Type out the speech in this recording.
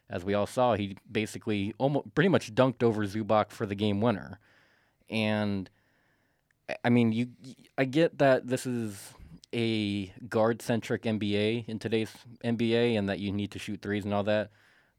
as we all saw he basically almost pretty much dunked over Zubac for the game winner and i mean you i get that this is a guard centric nba in today's nba and that you need to shoot threes and all that